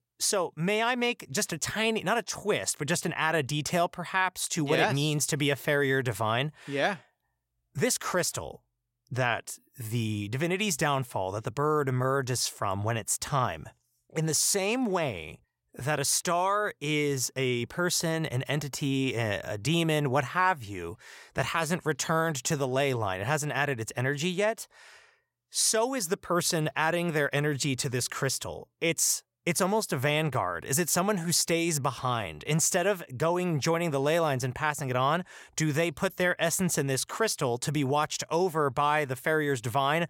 So may I make just a tiny, not a twist, but just an add a detail, perhaps, to what yes. it means to be a farrier divine. Yeah, this crystal that the divinity's downfall, that the bird emerges from when it's time. In the same way that a star is a person, an entity, a, a demon, what have you, that hasn't returned to the ley line, it hasn't added its energy yet. So is the person adding their energy to this crystal? It's it's almost a vanguard. Is it someone who stays behind? Instead of going joining the ley lines and passing it on, do they put their essence in this crystal to be watched over by the farrier's divine